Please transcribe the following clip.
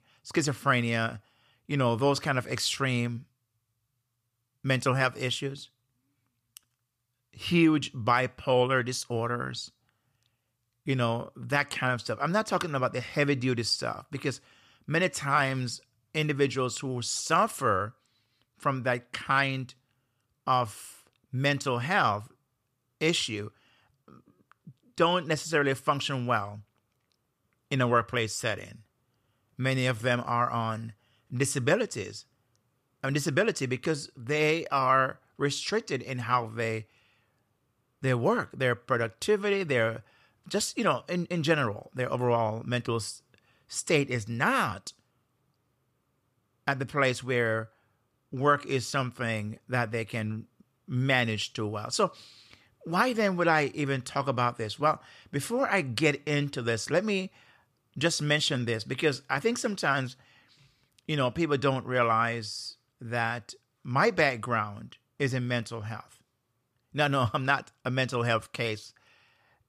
schizophrenia, you know, those kind of extreme mental health issues, huge bipolar disorders, you know, that kind of stuff. I'm not talking about the heavy duty stuff because many times individuals who suffer from that kind of mental health issue, don't necessarily function well in a workplace setting. Many of them are on disabilities, on disability because they are restricted in how they, they work, their productivity, their, just, you know, in, in general, their overall mental state is not at the place where. Work is something that they can manage too well. So, why then would I even talk about this? Well, before I get into this, let me just mention this because I think sometimes you know people don't realize that my background is in mental health. No, no, I'm not a mental health case